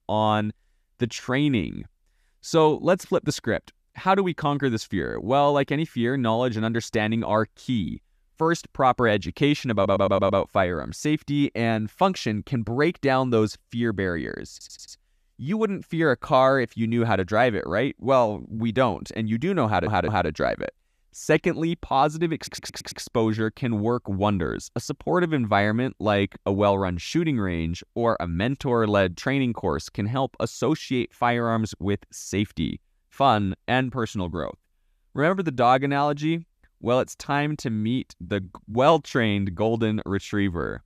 on the training. So let's flip the script. How do we conquer this fear? Well, like any fear, knowledge and understanding are key. First, proper education about firearm safety and function can break down those fear barriers. You wouldn't fear a car if you knew how to drive it, right? Well, we don't, and you do know how to drive it. Secondly, positive exposure can work wonders. A supportive environment like a well run shooting range or a mentor led training course can help associate firearms with safety, fun, and personal growth. Remember the dog analogy? Well, it's time to meet the well trained golden retriever.